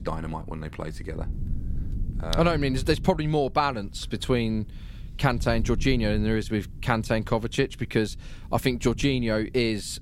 dynamite when they play together. Um, I know I mean there's, there's probably more balance between Kante and Jorginho than there is with Kante and Kovacic because I think Jorginho is